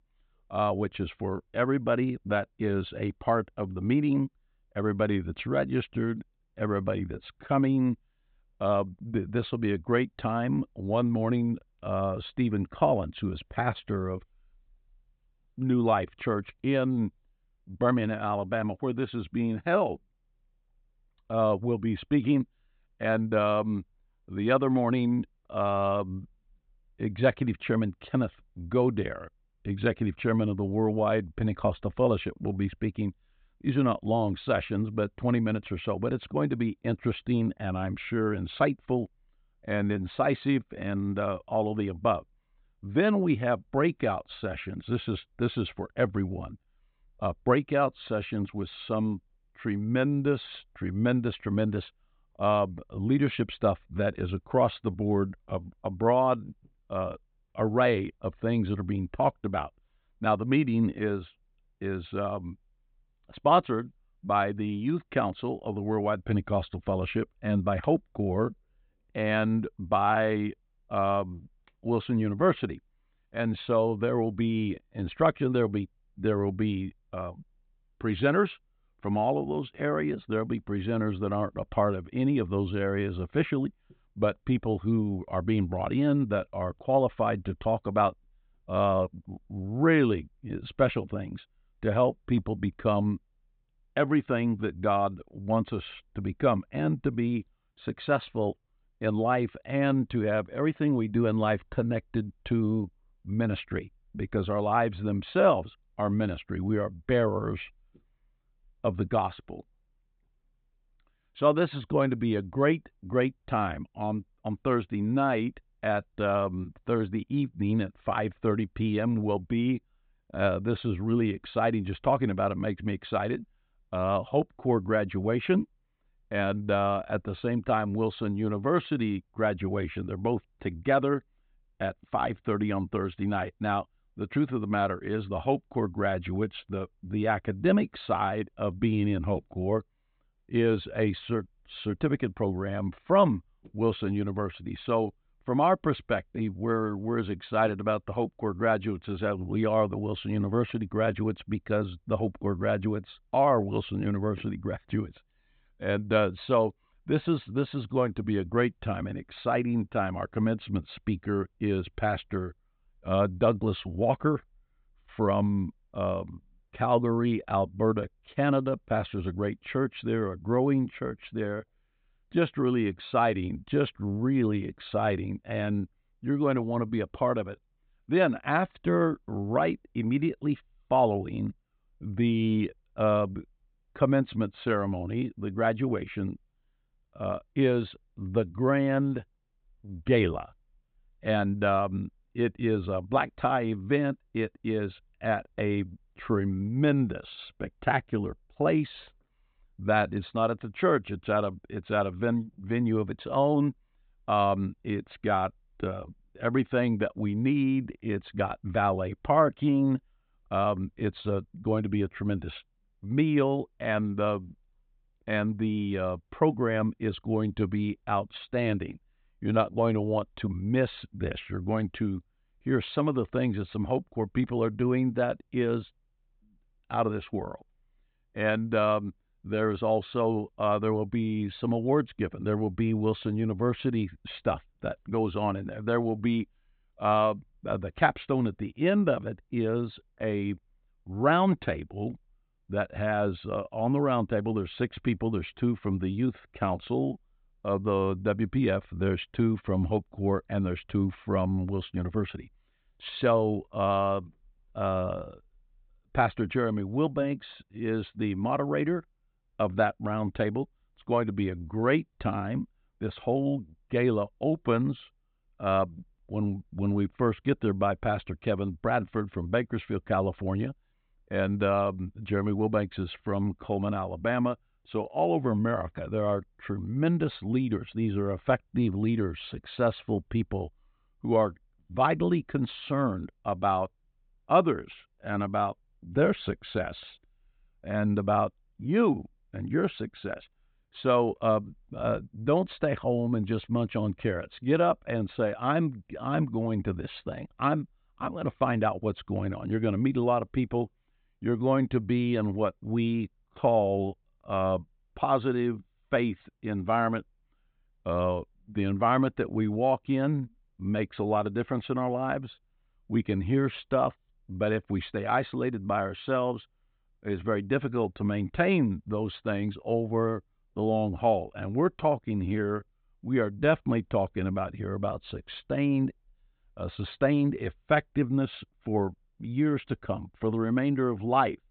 uh, which is for everybody that is a part of the meeting, everybody that's registered, everybody that's coming. Uh, th- this will be a great time. One morning, uh, Stephen Collins, who is pastor of New Life Church in Birmingham, Alabama, where this is being held, uh, will be speaking. And. Um, the other morning, uh, Executive Chairman Kenneth Goder, Executive Chairman of the Worldwide Pentecostal Fellowship, will be speaking. These are not long sessions, but twenty minutes or so. But it's going to be interesting, and I'm sure insightful, and incisive, and uh, all of the above. Then we have breakout sessions. This is this is for everyone. Uh, breakout sessions with some tremendous, tremendous, tremendous. Uh, leadership stuff that is across the board of a broad uh, array of things that are being talked about now the meeting is is um, sponsored by the youth council of the worldwide pentecostal fellowship and by hope corps and by um, wilson university and so there will be instruction there will be there will be uh, presenters from all of those areas. There'll be presenters that aren't a part of any of those areas officially, but people who are being brought in that are qualified to talk about uh, really special things to help people become everything that God wants us to become and to be successful in life and to have everything we do in life connected to ministry because our lives themselves are ministry. We are bearers. Of the gospel. So this is going to be a great, great time on on Thursday night at um, Thursday evening at five thirty p.m. will be. Uh, this is really exciting. Just talking about it makes me excited. Uh, Hope Corps graduation, and uh, at the same time Wilson University graduation. They're both together at five thirty on Thursday night. Now. The truth of the matter is, the Hope Corps graduates, the, the academic side of being in Hope Corps, is a cert- certificate program from Wilson University. So, from our perspective, we're we're as excited about the Hope Corps graduates as we are the Wilson University graduates, because the Hope Corps graduates are Wilson University graduates. And uh, so, this is this is going to be a great time, an exciting time. Our commencement speaker is Pastor. Uh, Douglas Walker from um, Calgary, Alberta, Canada. Pastors a great church there, a growing church there, just really exciting, just really exciting. And you're going to want to be a part of it. Then, after right immediately following the uh, commencement ceremony, the graduation uh, is the grand gala, and. Um, it is a black tie event. It is at a tremendous, spectacular place that is not at the church. It's at a it's at a ven- venue of its own. Um, it's got uh, everything that we need. It's got valet parking. Um, it's uh, going to be a tremendous meal, and the and the uh, program is going to be outstanding. You're not going to want to miss this. You're going to hear some of the things that some Hope Corps people are doing that is out of this world. And um, there is also, uh, there will be some awards given. There will be Wilson University stuff that goes on in there. There will be, uh, the capstone at the end of it is a roundtable that has uh, on the roundtable, there's six people, there's two from the Youth Council. Of the WPF, there's two from Hope Court and there's two from Wilson University. So, uh, uh, Pastor Jeremy Wilbanks is the moderator of that roundtable. It's going to be a great time. This whole gala opens uh, when when we first get there by Pastor Kevin Bradford from Bakersfield, California, and um, Jeremy Wilbanks is from Coleman, Alabama. So all over America there are tremendous leaders. These are effective leaders, successful people, who are vitally concerned about others and about their success, and about you and your success. So uh, uh, don't stay home and just munch on carrots. Get up and say, "I'm I'm going to this thing. I'm I'm going to find out what's going on. You're going to meet a lot of people. You're going to be in what we call." a positive faith environment. Uh, the environment that we walk in makes a lot of difference in our lives. We can hear stuff, but if we stay isolated by ourselves, it's very difficult to maintain those things over the long haul. And we're talking here, we are definitely talking about here about sustained uh, sustained effectiveness for years to come for the remainder of life.